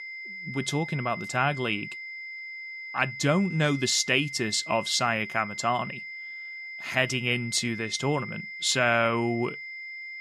We're talking about the Tag League. I don't know the status of Sayaka Matani heading into this tournament, so